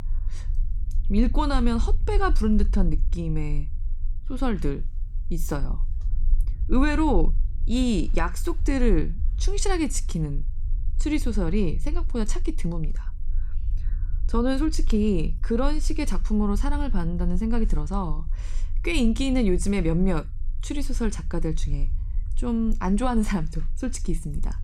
읽고 나면 헛배가 부른 듯한 느낌의 소설들 있어요. 의외로 이 약속들을 충실하게 지키는 추리 소설이 생각보다 찾기 드뭅니다. 저는 솔직히 그런 식의 작품으로 사랑을 받는다는 생각이 들어서 꽤 인기 있는 요즘의 몇몇 추리소설 작가들 중에 좀안 좋아하는 사람도 솔직히 있습니다.